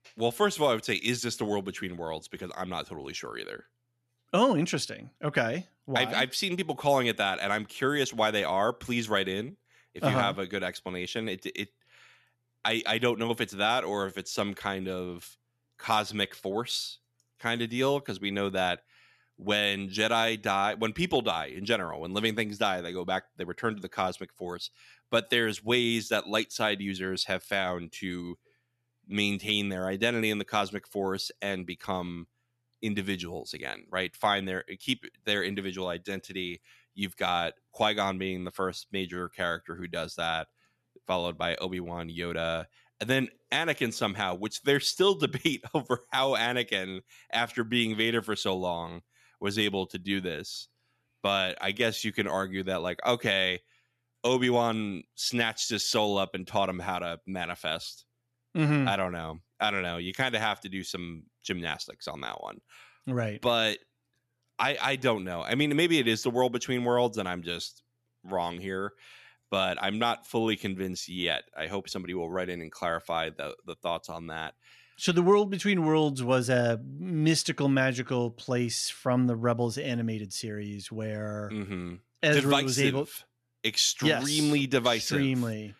Well, first of all, I would say, is this the World Between Worlds? Because I'm not totally sure either. Oh, interesting. Okay. Why? I've, I've seen people calling it that, and I'm curious why they are. Please write in. If you uh-huh. have a good explanation, it it I, I don't know if it's that or if it's some kind of cosmic force kind of deal, because we know that when Jedi die, when people die in general, when living things die, they go back, they return to the cosmic force. But there's ways that light side users have found to maintain their identity in the cosmic force and become individuals again, right? Find their keep their individual identity. You've got Qui Gon being the first major character who does that, followed by Obi Wan, Yoda, and then Anakin somehow, which there's still debate over how Anakin, after being Vader for so long, was able to do this. But I guess you can argue that, like, okay, Obi Wan snatched his soul up and taught him how to manifest. Mm-hmm. I don't know. I don't know. You kind of have to do some gymnastics on that one. Right. But. I, I don't know. I mean, maybe it is the world between worlds, and I'm just wrong here. But I'm not fully convinced yet. I hope somebody will write in and clarify the the thoughts on that. So the world between worlds was a mystical, magical place from the Rebels animated series, where mm-hmm. Ezra divisive, was able- extremely, yes, divisive extremely divisive, extremely